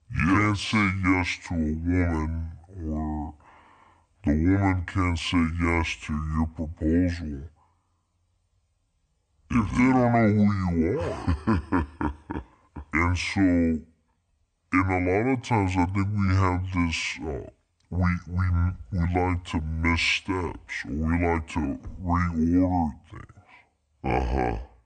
You yes. can't say yes to a woman or, the woman can't say yes to your proposal. If they don't know who you are. and so, in a lot of times I think we have this. Uh, we we we like to miss steps or we like to reorder things. Uh huh.